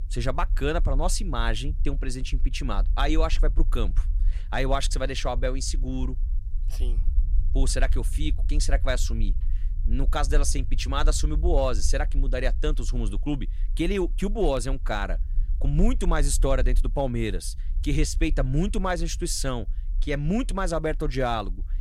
seja bacana para a nossa imagem ter um presente impeachment aí eu acho que vai para o campo aí eu acho que você vai deixar o Abel inseguro. Sim, pô, será que eu fico? Quem será que vai assumir no caso dela ser impeachment? Assume o Boase, será que mudaria tanto os rumos do clube? Que ele, que o Boase é um cara com muito mais história dentro do Palmeiras que respeita muito mais a instituição, que é muito mais aberto ao diálogo